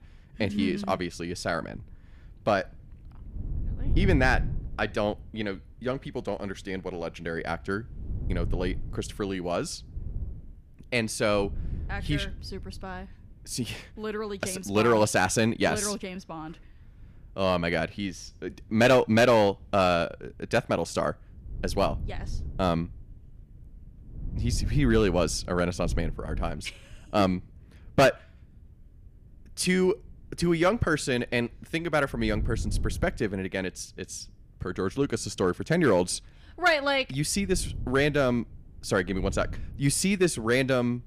And mm-hmm. he is obviously a Saruman. But really? even that, I don't... You know, young people don't understand what a legendary actor, you know, the late Christopher Lee was. And so... Actor, sh- super spy. See, Literally James a, Bond. Literal assassin, yes. Literal James Bond. Oh my god. He's metal, metal, uh, death metal star as well. Yes. Um he's, he really was a Renaissance man for our times. um but to to a young person, and think about it from a young person's perspective, and again, it's it's per George Lucas a story for 10 year olds. Right, like you see this random. Sorry, give me one sec. You see this random